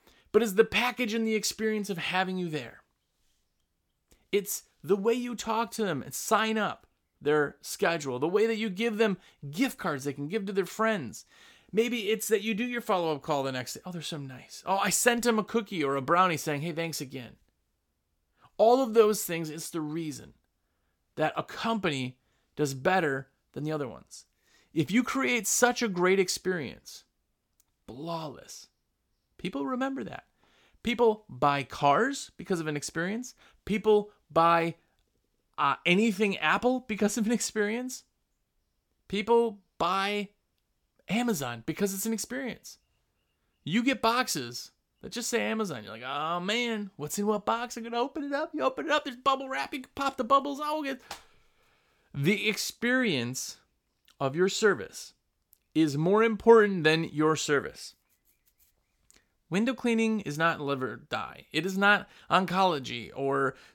but is the package and the experience of having you there. It's the way you talk to them and sign up their schedule, the way that you give them gift cards they can give to their friends. Maybe it's that you do your follow up call the next day. Oh, they're so nice. Oh, I sent them a cookie or a brownie saying, "Hey, thanks again." All of those things is the reason. That a company does better than the other ones. If you create such a great experience, flawless, people remember that. People buy cars because of an experience. People buy uh, anything Apple because of an experience. People buy Amazon because it's an experience. You get boxes. Let's just say Amazon. You're like, oh man, what's in what box? I'm gonna open it up. You open it up, there's bubble wrap, you can pop the bubbles. I get the experience of your service is more important than your service. Window cleaning is not liver die. It is not oncology or